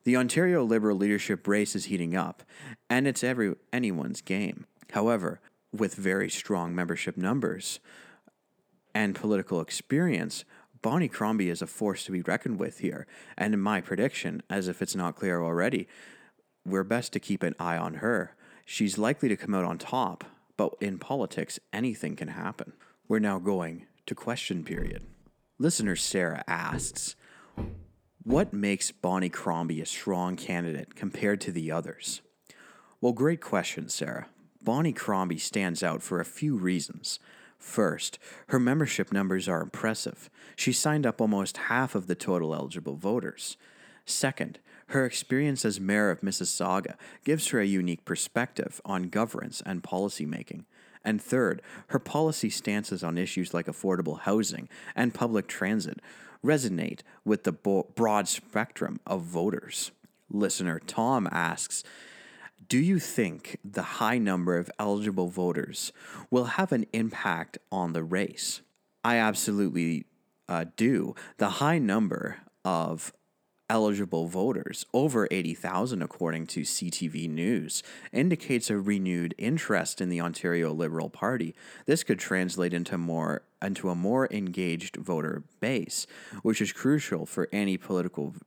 The Ontario Liberal leadership race is heating up and it's every anyone's game. However, with very strong membership numbers and political experience, Bonnie Crombie is a force to be reckoned with here and in my prediction, as if it's not clear already, we're best to keep an eye on her. She's likely to come out on top, but in politics anything can happen. We're now going to question period. Listener Sarah asks what makes Bonnie Crombie a strong candidate compared to the others? Well, great question, Sarah. Bonnie Crombie stands out for a few reasons. First, her membership numbers are impressive. She signed up almost half of the total eligible voters. Second, her experience as mayor of Mississauga gives her a unique perspective on governance and policymaking. And third, her policy stances on issues like affordable housing and public transit resonate with the bo- broad spectrum of voters. Listener Tom asks Do you think the high number of eligible voters will have an impact on the race? I absolutely uh, do. The high number of eligible voters over 80,000 according to CTV News indicates a renewed interest in the Ontario Liberal Party. This could translate into more into a more engaged voter base, which is crucial for any political